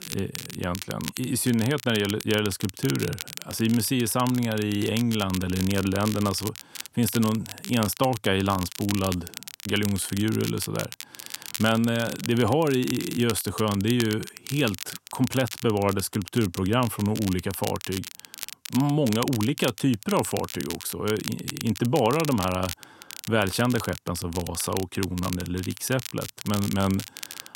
egentligen. i synnerhet när det gäller skulpturer. Alltså I museisamlingar i England eller i Nederländerna så finns det någon enstaka i landsbollad galjonsfigur eller sådär. Men det vi har i Östersjön det är ju helt komplett bevarade skulpturprogram från olika fartyg. Många olika typer av fartyg också. Inte bara de här välkända skeppen som Vasa och Kronan eller Riksäpplet, men, men